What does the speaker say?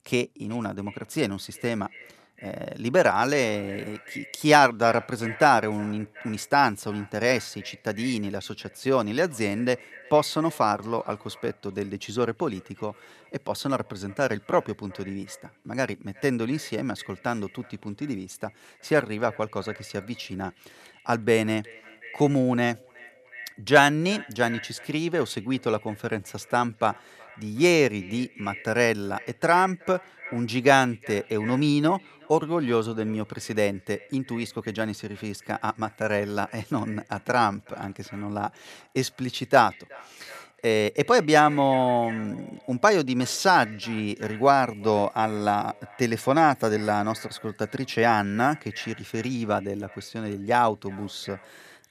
che in una democrazia, in un sistema eh, liberale, chi, chi ha da rappresentare un, un'istanza, un interesse, i cittadini, le associazioni, le aziende, possono farlo al cospetto del decisore politico e possono rappresentare il proprio punto di vista. Magari mettendoli insieme, ascoltando tutti i punti di vista, si arriva a qualcosa che si avvicina al bene comune. Gianni, Gianni ci scrive, ho seguito la conferenza stampa di ieri di Mattarella e Trump, un gigante e un omino, orgoglioso del mio presidente. Intuisco che Gianni si riferisca a Mattarella e non a Trump, anche se non l'ha esplicitato. Eh, e poi abbiamo un paio di messaggi riguardo alla telefonata della nostra ascoltatrice Anna che ci riferiva della questione degli autobus.